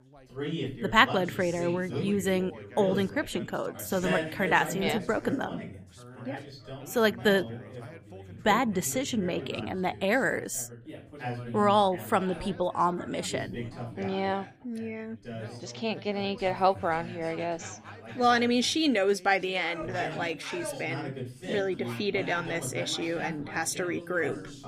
the pack led freighter, were using old encryption codes. So the Cardassians yeah. had broken them. Yeah. So like the bad decision making and the errors were all from the people on the mission. Yeah. Yeah. Just can't get any good help around here, I guess. Well, and I mean, she knows by the end that like she's been really defeated on this issue and has to regroup.